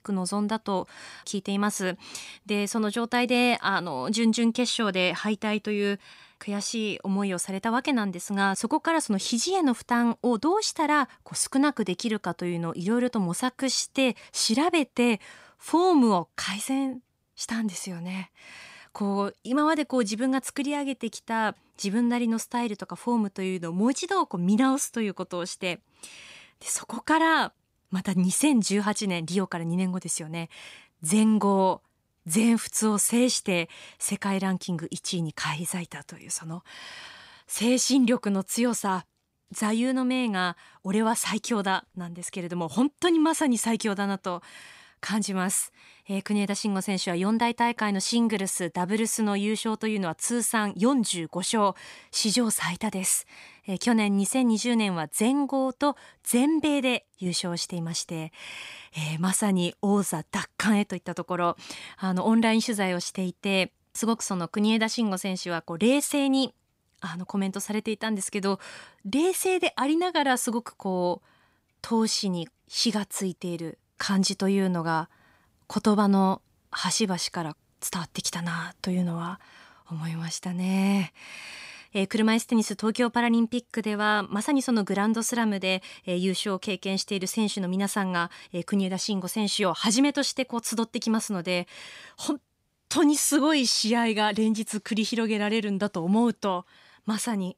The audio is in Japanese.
ク臨んだと聞いています。で、その状態で、あの、準々決勝で敗退という、悔しい思いをされたわけなんですが、そこからその肘への負担をどうしたらこう少なくできるかというのをいろいろと模索して調べてフォームを改善したんですよね。こう、今までこう自分が作り上げてきた自分なりのスタイルとかフォームというのをもう一度こう見直すということをしてで、そこからまた2018年、リオから2年後ですよね、前後。全仏を制して世界ランキング1位に開催い,いたというその精神力の強さ、座右の銘が俺は最強だなんですけれども、本当にまさに最強だなと感じます。国枝慎吾選手は四大大会のシングルス、ダブルスの優勝というのは通算45勝、史上最多です。去年2020年は全豪と全米で優勝していまして、まさに王座奪還へといったところ、あのオンライン取材をしていて、すごくその国枝慎吾選手は冷静にコメントされていたんですけど、冷静でありながらすごくこう、闘志に火がついている感じというのが、言葉の端々から伝わってきたなというのは思いましたね。車椅子テニス東京パラリンピックではまさにそのグランドスラムで優勝を経験している選手の皆さんが国枝慎吾選手をはじめとしてこう集ってきますので本当にすごい試合が連日繰り広げられるんだと思うとまさに